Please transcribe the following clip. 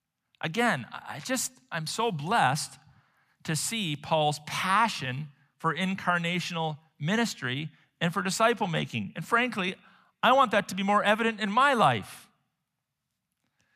again i just i'm so blessed to see Paul's passion for incarnational ministry and for disciple making. And frankly, I want that to be more evident in my life.